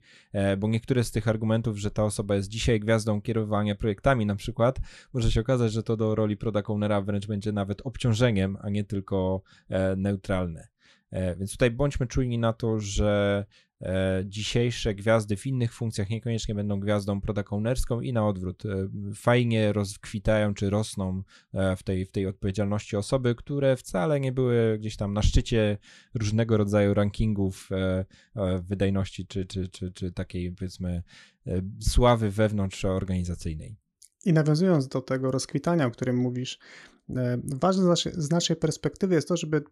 bo niektóre z tych argumentów, że ta osoba jest dzisiaj gwiazdą kierowania projektami, na przykład, może się okazać, że to do roli product ownera wręcz będzie nawet obciążeniem, a nie tylko neutralne. Więc tutaj bądźmy czujni na to, że dzisiejsze gwiazdy w innych funkcjach niekoniecznie będą gwiazdą protakołnerską i na odwrót, fajnie rozkwitają czy rosną w tej, w tej odpowiedzialności osoby, które wcale nie były gdzieś tam na szczycie różnego rodzaju rankingów wydajności czy, czy, czy, czy takiej, powiedzmy, sławy organizacyjnej. I nawiązując do tego rozkwitania, o którym mówisz, ważne z naszej perspektywy jest to, żeby